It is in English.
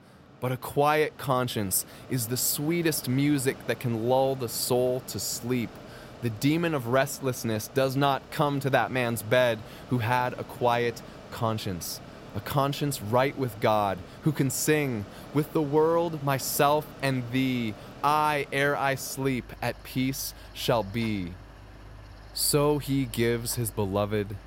But a quiet conscience is the sweetest music that can lull the soul to sleep. The demon of restlessness does not come to that man's bed who had a quiet conscience. A conscience right with God, who can sing, With the world, myself, and thee, I, ere I sleep, at peace shall be. So he gives his beloved.